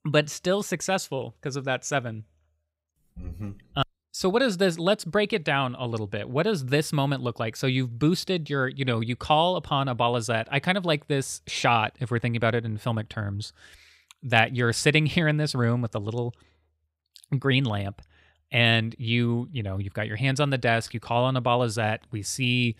But still successful because of that seven. Mm-hmm. Um, so, what is this? Let's break it down a little bit. What does this moment look like? So, you've boosted your, you know, you call upon a balazette. I kind of like this shot, if we're thinking about it in filmic terms, that you're sitting here in this room with a little green lamp. And you, you know, you've got your hands on the desk, you call on a balazette, we see